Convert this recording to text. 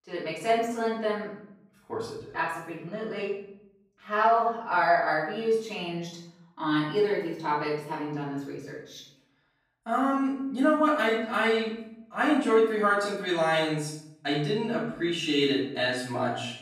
Did it make sense to link them? Of course it did. Absolutely. How are our views changed on either of these topics having done this research? Um, you know what? I I I enjoyed Three Hearts and Three Lions. I didn't appreciate it as much